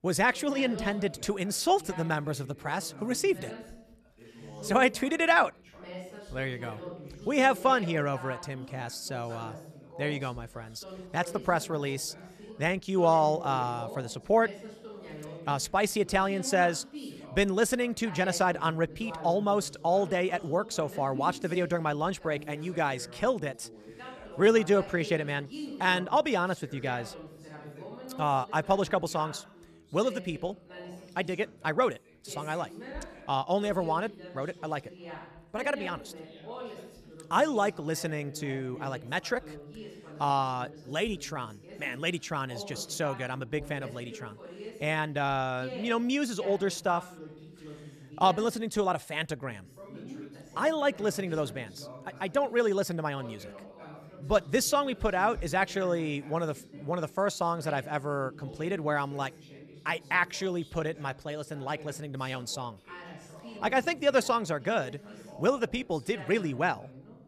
was actually intended to insult the members of the press who received it. So, I tweeted it out. Well, there you go. We have fun here over at Timcast. So, uh, there you go, my friends. That's the press release. Thank you all uh, for the support. Uh, Spicy Italian says, Been listening to Genocide on repeat almost all day at work so far. Watched the video during my lunch break, and you guys killed it. Really do appreciate it, man. And I'll be honest with you guys uh, I published a couple songs Will of the People. I dig it. I wrote it. It's a song I like. Uh, only ever wanted wrote it i like it but i gotta be honest i like listening to i like metric uh ladytron man ladytron is just so good i'm a big fan of ladytron and uh, you know muse is older stuff uh, i've been listening to a lot of fantagram i like listening to those bands I, I don't really listen to my own music but this song we put out is actually one of the one of the first songs that i've ever completed where i'm like i actually put it in my playlist and like listening to my own song like I think the other songs are good. "Will of the People" did really well.